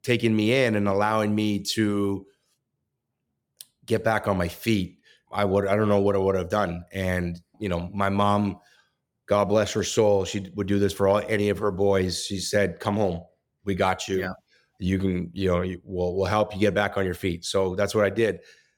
taking me in and allowing me to get back on my feet, I would, I don't know what I would have done. And, you know, my mom, God bless her soul, she would do this for all, any of her boys. She said, come home, we got you. Yeah. You can, you know, will will help you get back on your feet. So that's what I did,